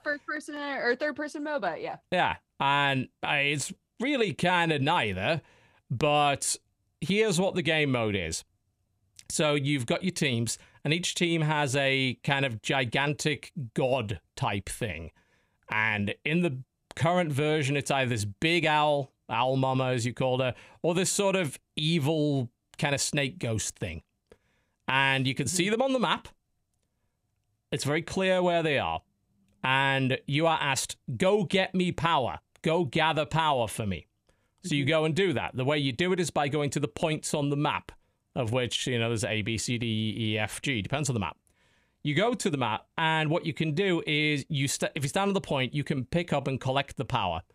First person or third person MOBA, yeah. Yeah. And I mean, it's really kind of neither. But here's what the game mode is so you've got your teams, and each team has a kind of gigantic god type thing. And in the current version, it's either this big owl, owl mama, as you called her, or this sort of evil kind of snake ghost thing. And you can mm-hmm. see them on the map. It's very clear where they are. And you are asked go get me power, go gather power for me. Mm-hmm. So you go and do that. The way you do it is by going to the points on the map of which, you know, there's a b c d e f g depends on the map. You go to the map and what you can do is you st- if you stand on the point, you can pick up and collect the power.